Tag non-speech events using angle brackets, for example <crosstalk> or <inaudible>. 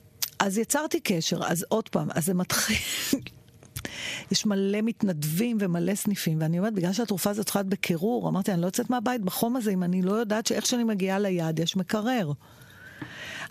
אז יצרתי קשר, אז עוד פעם, אז זה מתחיל... <laughs> יש מלא מתנדבים ומלא סניפים, ואני אומרת, בגלל שהתרופה הזאת צריכה להיות בקירור, אמרתי, אני לא יוצאת מהבית בחום הזה אם אני לא יודעת שאיך שאני מגיעה ליד, יש מקרר.